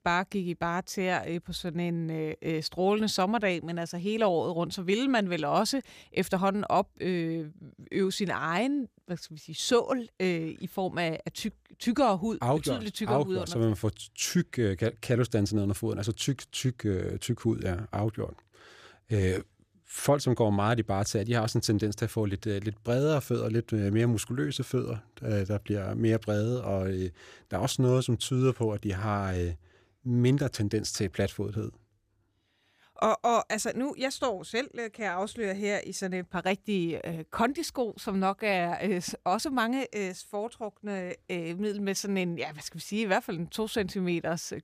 bare gik i bare til på sådan en øh, strålende sommerdag, men altså hele året rundt, så ville man vel også efterhånden op, øh, øve sin egen, hvad skal vi sige, sål øh, i form af, af tykkere hud, outward, betydeligt tykkere hud. Under så vil man får tyk kalostanse ned under foden, altså tyk, tyk, uh, tyk hud afgjort, ja, Folk, som går meget i barter, de har også en tendens til at få lidt bredere fødder, lidt mere muskuløse fødder, der bliver mere brede, og der er også noget, som tyder på, at de har mindre tendens til plattfodhed. Og, og altså nu, jeg står selv, kan jeg afsløre her i sådan et par rigtige kondisko, øh, som nok er øh, også mange øh, foretrukne middel øh, med sådan en, ja hvad skal vi sige, i hvert fald en to centimeters